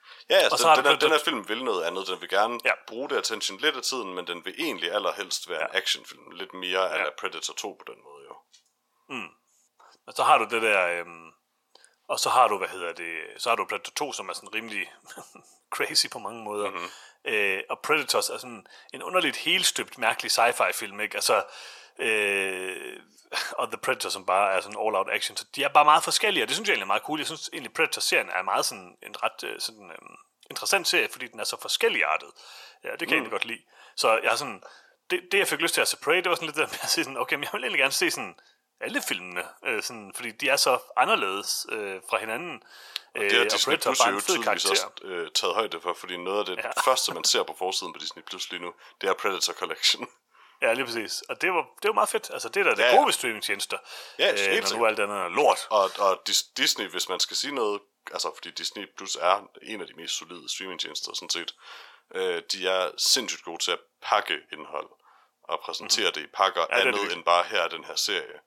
Ja, altså og så den, så den, det, den, den her film vil noget andet. Den vil gerne ja. bruge det tension lidt af tiden, men den vil egentlig allerhelst være ja. en actionfilm, lidt mere af ja. Predator 2 på den måde jo. Mm. Og så har du det der, øhm, og så har du, hvad hedder det, så har du Predator 2, som er sådan rimelig crazy på mange måder. Mm-hmm. Æ, og Predators er sådan en underligt helt støbt mærkelig sci-fi film, ikke? Altså, øh, og The Predator, som bare er sådan all-out action. Så de er bare meget forskellige, og det synes jeg egentlig er meget cool. Jeg synes egentlig, Predator-serien er meget sådan en ret sådan, en, um, interessant serie, fordi den er så forskelligartet. Ja, det kan mm. jeg jeg godt lide. Så jeg er sådan, det, det, jeg fik lyst til at se Prey, det var sådan lidt der med at sådan, okay, men jeg vil egentlig gerne se sådan, alle filmene, øh, sådan, fordi de er så anderledes øh, fra hinanden øh, og det har og faktisk også øh, taget højde for fordi noget af det ja. første man ser på forsiden på Disney Plus lige nu det er Predator Collection. Ja lige præcis. Og det var det var meget fedt. Altså det, der, det ja, er da det gode ja. streamingtjenester. Ja, det er jo øh, alt andet er lort. Og, og, og Disney hvis man skal sige noget, altså fordi Disney Plus er en af de mest solide streamingtjenester sådan set. Øh, de er sindssygt gode til at pakke indhold og præsentere mm-hmm. det i pakker ja, det andet det end bare her den her serie.